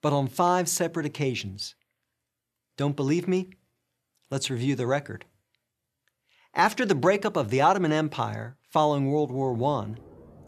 but on five separate occasions? Don't believe me? Let's review the record. After the breakup of the Ottoman Empire following World War I,